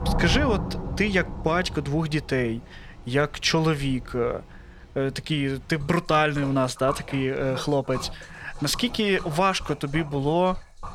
Скажи, от, ти як батько двох дітей, як чоловік, такий, ти брутальний у нас, так, такий хлопець. Наскільки важко тобі було?